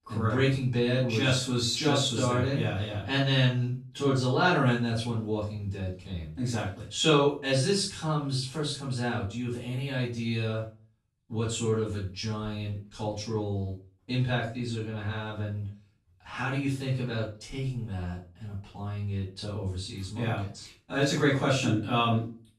Correct. And Breaking Bad was, was just starting. Yeah, yeah. And then. Towards the latter end, that's when Walking Dead came. Exactly. So, as this comes first comes out, do you have any idea what sort of a giant cultural impact these are going to have, and how do you think about taking that and applying it to overseas markets? Yeah, uh, it's a great question. Um,